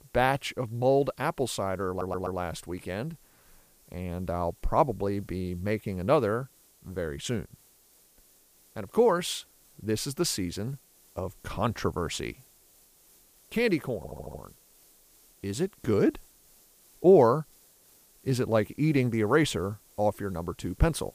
batch of mulled apple cider last weekend, and I'll probably be making another very soon. And of course this is the season of controversy. Candy corn, is it good? or is it like eating the eraser off your number two pencil?